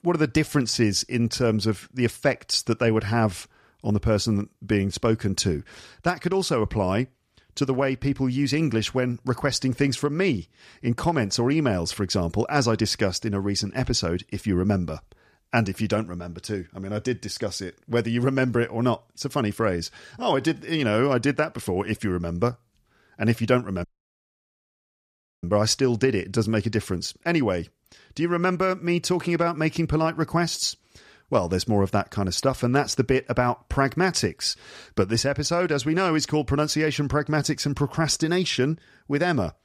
what are the differences in terms of the effects that they would have? on the person being spoken to that could also apply to the way people use english when requesting things from me in comments or emails for example as i discussed in a recent episode if you remember and if you don't remember too i mean i did discuss it whether you remember it or not it's a funny phrase oh i did you know i did that before if you remember and if you don't remember i still did it it doesn't make a difference anyway do you remember me talking about making polite requests well, there's more of that kind of stuff, and that's the bit about pragmatics. But this episode, as we know, is called Pronunciation, Pragmatics, and Procrastination with Emma.